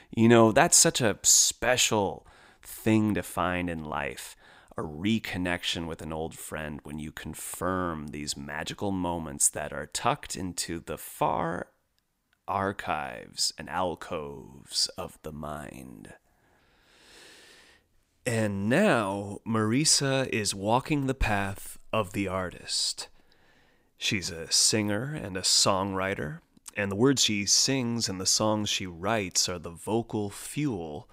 You know, that's such a special thing to find in life. A reconnection with an old friend when you confirm these magical moments that are tucked into the far archives and alcoves of the mind. And now, Marisa is walking the path of the artist. She's a singer and a songwriter, and the words she sings and the songs she writes are the vocal fuel